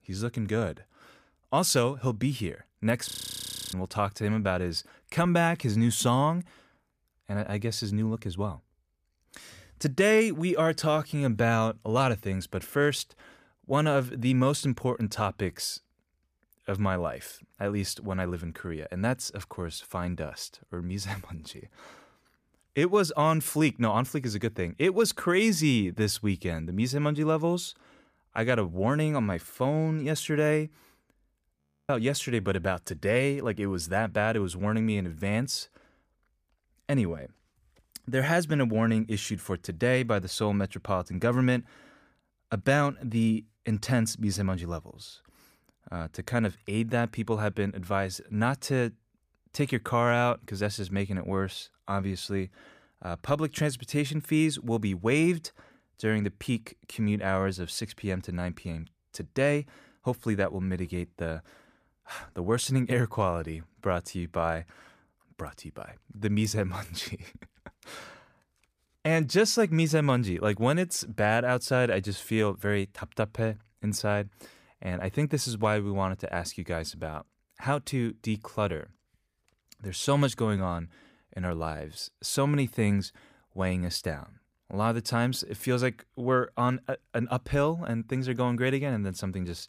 he's looking good. Also, he'll be here next and we'll talk to him about his comeback, his new song, and I guess his new look as well. Today, we are talking about a lot of things, but first, one of the most important topics of my life, at least when I live in Korea. And that's, of course, fine dust or mizemonji. It was on fleek. No, on fleek is a good thing. It was crazy this weekend, the mizemonji levels. I got a warning on my phone yesterday, about yesterday, but about today. Like it was that bad. It was warning me in advance. Anyway. There has been a warning issued for today by the Seoul Metropolitan Government about the intense Mizemanji levels. Uh, to kind of aid that, people have been advised not to take your car out because that's is making it worse, obviously. Uh, public transportation fees will be waived during the peak commute hours of 6 p.m. to 9 p.m. today. Hopefully, that will mitigate the, the worsening air quality brought to you by, brought to you by the Mizemanji. And just like Mizemunji, like when it's bad outside, I just feel very tap tappe inside. And I think this is why we wanted to ask you guys about how to declutter. There's so much going on in our lives, so many things weighing us down. A lot of the times, it feels like we're on a, an uphill, and things are going great again, and then something just